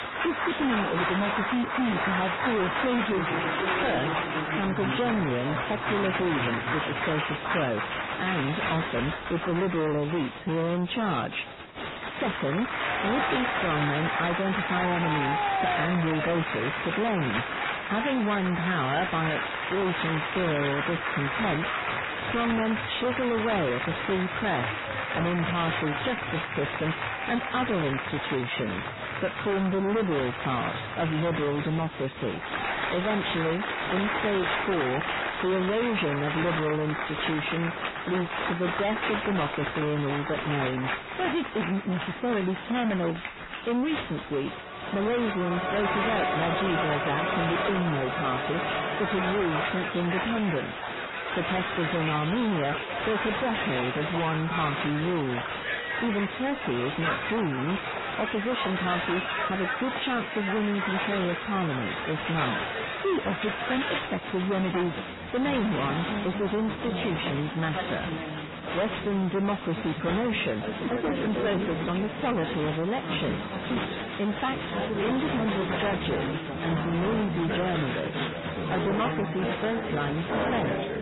The sickening of a democracy seems to have four stages. First comes a genuine popular grievance with the status quo and often with the liberal elites who are in charge. Second, would be strongmen identify enemies for angry voters to blame. Having won power by exploiting fear or discontent, strongmen chisel away at a free press, an impartial justice system, and other institutions that form the liberal part of liberal democracy. Eventually, in stage four, the erosion of liberal institutions leads to the death of democracy in all but name. But it isn't necessarily terminal. In recent weeks, Malaysians voted out Najib Razak and the Umno Party that had ruled since independence. Protesters in Armenia broke a decade of one-party rule. Even Turkey is not doomed. Opposition parties have a good chance of winning control of parliament this month. We offered some effective remedies. The main one is that institutions matter. Western democracy promotion has often focused on the quality of elections. In fact, independent judges and noisy journalists are democracy's first line of defence.